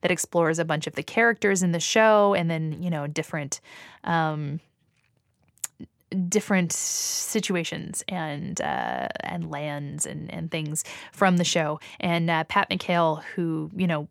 explores a bunch of the characters in the show and then you know different um, different situations and uh, and lands and and things from the show and uh, Pat McHale, who you know